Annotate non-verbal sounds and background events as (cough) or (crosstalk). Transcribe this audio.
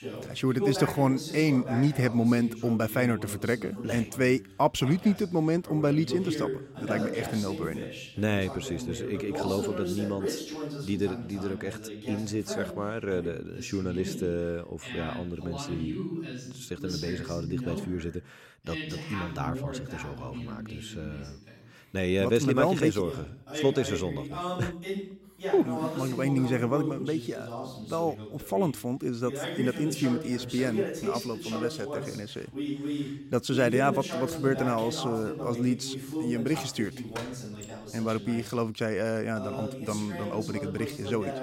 Sjoerd, sure, het is toch gewoon één, niet het moment om bij Feyenoord te vertrekken. Nee. En twee, absoluut niet het moment om bij Leeds in te stappen. Dat lijkt me echt een no-burner. Nee, precies. Dus ik, ik geloof ook dat niemand die er, die er ook echt in zit, zeg maar. De, de journalisten of ja, andere mensen die zich ermee bezighouden, dicht bij het vuur zitten. Dat, dat iemand daarvan zich er zorgen over maakt. Dus uh, nee, Wesley, maak je geen dit... zorgen. Slot is er zondag nog. (laughs) Oeh. mag ik nog één ding zeggen. Wat ik me een beetje uh, wel opvallend vond. is dat in dat interview met ESPN... na afloop van de wedstrijd tegen NSC. dat ze zeiden: ja, wat, wat gebeurt er nou als. Uh, als Leeds je een berichtje stuurt. en waarop hij, geloof ik, zei. Uh, ja, dan, ont- dan. dan open ik het berichtje, zoiets.